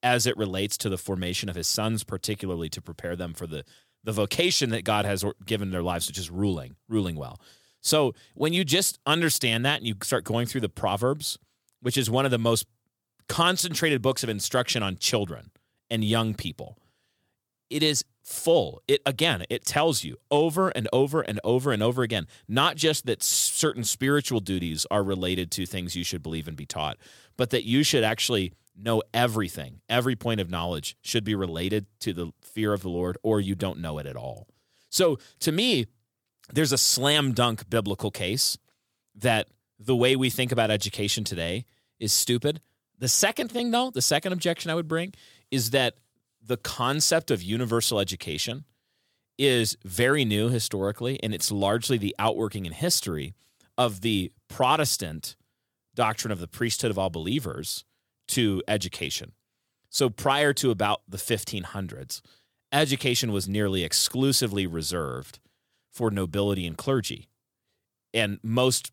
As it relates to the formation of his sons, particularly to prepare them for the the vocation that God has given their lives, which is ruling, ruling well. So, when you just understand that and you start going through the Proverbs, which is one of the most concentrated books of instruction on children and young people, it is full. It again, it tells you over and over and over and over again. Not just that certain spiritual duties are related to things you should believe and be taught, but that you should actually. Know everything, every point of knowledge should be related to the fear of the Lord, or you don't know it at all. So, to me, there's a slam dunk biblical case that the way we think about education today is stupid. The second thing, though, the second objection I would bring is that the concept of universal education is very new historically, and it's largely the outworking in history of the Protestant doctrine of the priesthood of all believers. To education, so prior to about the 1500s, education was nearly exclusively reserved for nobility and clergy, and most